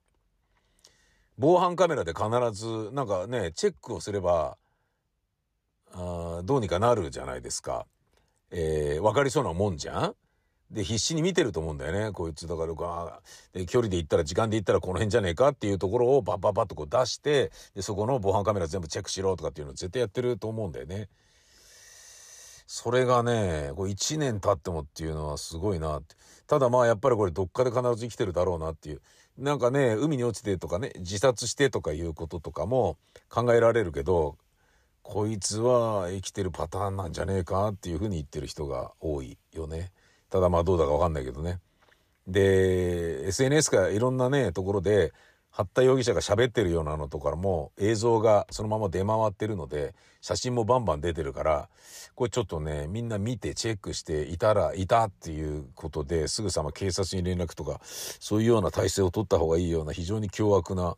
防犯カメラで必ず何かねチェックをすればあどうにかなるじゃないですか、えー、分かりそうなもんじゃんで必死に見てると思うんだよねこいつだからで距離で行ったら時間で行ったらこの辺じゃねえかっていうところをバッバッバッとこう出してでそこの防犯カメラ全部チェックしろとかっていうのを絶対やってると思うんだよね。それがね、一年経ってもっていうのはすごいなって。ただまあやっぱりこれどっかで必ず生きてるだろうなっていう。なんかね、海に落ちてとかね、自殺してとかいうこととかも考えられるけど、こいつは生きてるパターンなんじゃねえかっていうふうに言ってる人が多いよね。ただまあどうだかわかんないけどね。で、SNS かいろんなね、ところで、はった容疑者が喋ってるようなのとかも映像がそのまま出回ってるので写真もバンバン出てるからこれちょっとねみんな見てチェックしていたらいたっていうことですぐさま警察に連絡とかそういうような体制を取った方がいいような非常に凶悪な